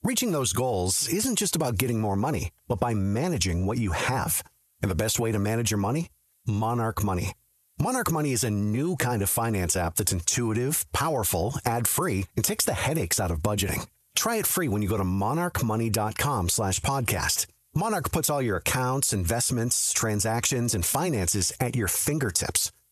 Reaching those goals isn't just about getting more money, but by managing what you have. And the best way to manage your money? Monarch Money. Monarch Money is a new kind of finance app that's intuitive, powerful, ad-free, and takes the headaches out of budgeting. Try it free when you go to monarchmoney.com/podcast. Monarch puts all your accounts, investments, transactions, and finances at your fingertips.